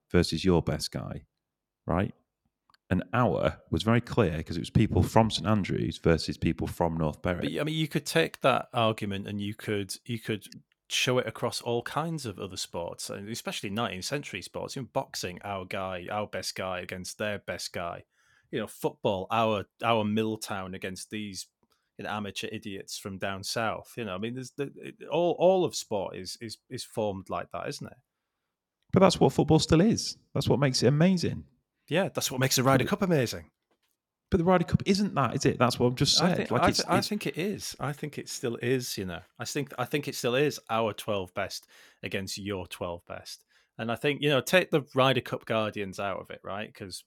versus your best guy, right? An hour was very clear because it was people from St Andrews versus people from North Berwick. But, I mean, you could take that argument and you could you could show it across all kinds of other sports, especially nineteenth-century sports. You boxing. Our guy, our best guy, against their best guy. You know, football. Our our mill town against these you know, amateur idiots from down south. You know, I mean, the, all all of sport is, is is formed like that, isn't it? But that's what football still is. That's what makes it amazing. Yeah, that's what makes the Ryder Cup amazing. But the Ryder Cup isn't that, is it? That's what I'm just saying. I think, like I, th- I think it is. I think it still is, you know. I think I think it still is our twelve best against your twelve best. And I think, you know, take the Ryder Cup Guardians out of it, right? Because